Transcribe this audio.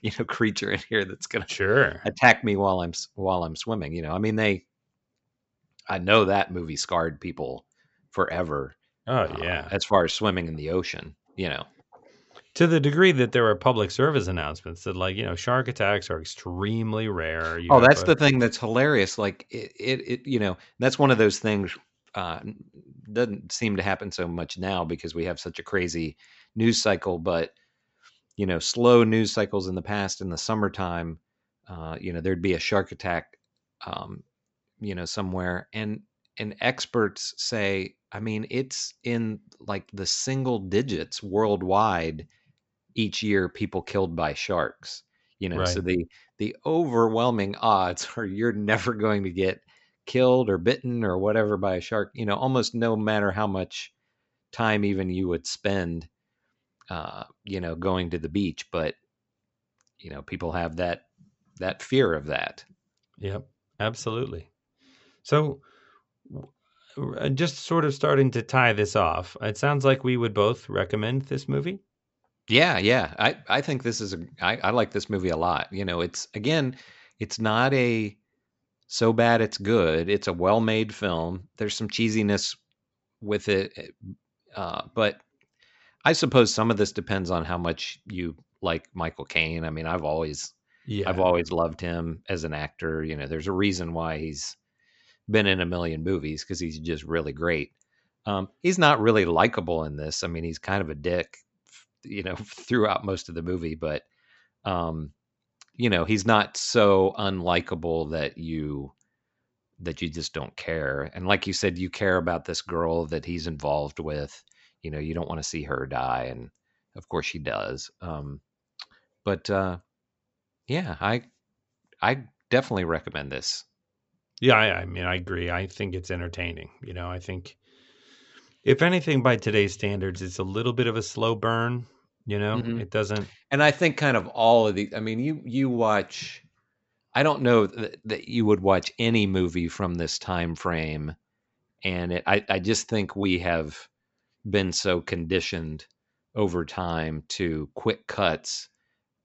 you know creature in here that's going to sure. attack me while I'm while I'm swimming? You know, I mean they, I know that movie scarred people forever. Oh yeah, uh, as far as swimming in the ocean, you know. To the degree that there are public service announcements that, like you know, shark attacks are extremely rare. You oh, that's put. the thing that's hilarious. Like it, it, it, you know, that's one of those things uh, doesn't seem to happen so much now because we have such a crazy news cycle. But you know, slow news cycles in the past in the summertime, uh, you know, there'd be a shark attack, um, you know, somewhere, and and experts say, I mean, it's in like the single digits worldwide each year people killed by sharks, you know? Right. So the, the overwhelming odds are you're never going to get killed or bitten or whatever by a shark, you know, almost no matter how much time even you would spend, uh, you know, going to the beach, but you know, people have that, that fear of that. Yep. Absolutely. So just sort of starting to tie this off, it sounds like we would both recommend this movie. Yeah. Yeah. I, I think this is a, I, I like this movie a lot. You know, it's again, it's not a so bad. It's good. It's a well-made film. There's some cheesiness with it. Uh, but I suppose some of this depends on how much you like Michael Caine. I mean, I've always, yeah. I've always loved him as an actor. You know, there's a reason why he's been in a million movies cause he's just really great. Um, he's not really likable in this. I mean, he's kind of a dick. You know, throughout most of the movie, but um you know he's not so unlikable that you that you just don't care, and like you said, you care about this girl that he's involved with, you know you don't want to see her die, and of course she does um but uh yeah i I definitely recommend this yeah I, I mean, I agree, I think it's entertaining, you know, i think if anything, by today's standards, it's a little bit of a slow burn you know mm-hmm. it doesn't and i think kind of all of these i mean you you watch i don't know that you would watch any movie from this time frame and it, i i just think we have been so conditioned over time to quick cuts